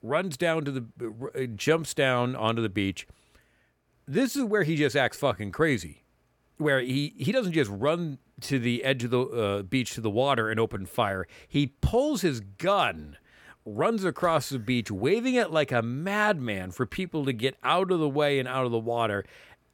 runs down to the uh, jumps down onto the beach. This is where he just acts fucking crazy. Where he he doesn't just run to the edge of the uh, beach to the water and open fire. He pulls his gun, runs across the beach waving it like a madman for people to get out of the way and out of the water